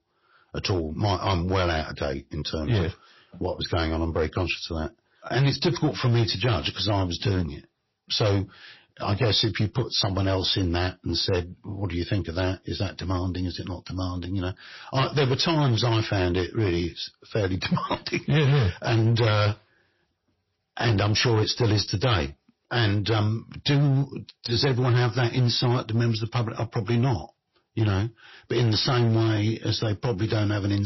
at all. My, I'm well out of date in terms yeah. of what was going on. I'm very conscious of that, and it's difficult for me to judge because I was doing it. So, I guess if you put someone else in that and said, "What do you think of that? Is that demanding? Is it not demanding?" You know, I, there were times I found it really fairly demanding. Yeah, no. and uh, and I'm sure it still is today and um, do, does everyone have that insight the members of the public are probably not you know but in the same way as they probably don't have an